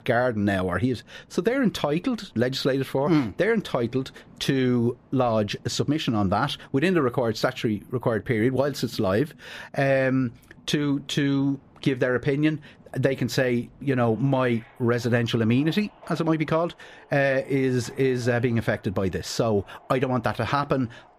garden now, where he's. So they're entitled, legislated for. Mm. They're entitled to lodge a submission on that within the required statutory required period whilst it's live, um, to to. Give their opinion. They can say, you know, my residential amenity, as it might be called, uh, is is uh, being affected by this. So I don't want that to happen.